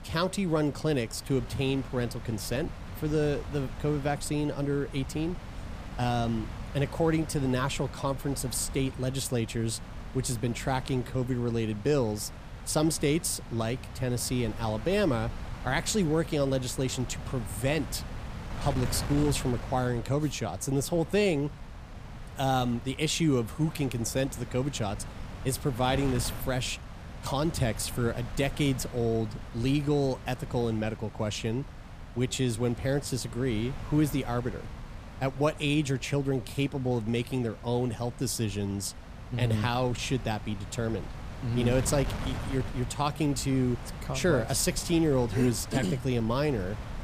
county run clinics to obtain parental consent for the, the COVID vaccine under 18. Um, and according to the National Conference of State Legislatures, which has been tracking COVID related bills, some states like Tennessee and Alabama are actually working on legislation to prevent public schools from requiring COVID shots. And this whole thing, um, the issue of who can consent to the COVID shots, is providing this fresh context for a decades old legal, ethical, and medical question, which is when parents disagree, who is the arbiter? At what age are children capable of making their own health decisions and mm. how should that be determined? Mm. You know, it's like you're you're talking to sure a 16 year old who is technically a minor,